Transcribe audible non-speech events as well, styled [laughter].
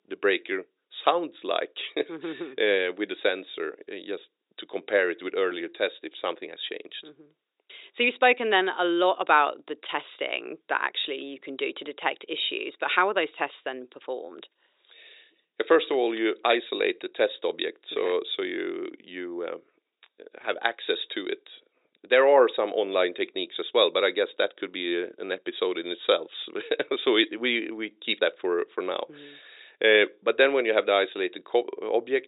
the breaker sounds like [laughs] [laughs] uh, with the sensor. Uh, just to compare it with earlier tests, if something has changed. Mm-hmm. So you've spoken then a lot about the testing that actually you can do to detect issues, but how are those tests then performed? First of all, you isolate the test object, so mm-hmm. so you you uh, have access to it. There are some online techniques as well, but I guess that could be a, an episode in itself. So, so we, we we keep that for, for now. Mm-hmm. Uh, but then when you have the isolated co-